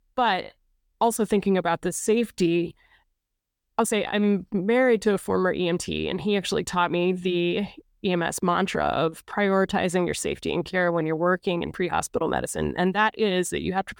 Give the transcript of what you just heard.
but also thinking about the safety. I'll say I'm married to a former EMT, and he actually taught me the EMS mantra of prioritizing your safety and care when you're working in pre-hospital medicine. And that is that you have to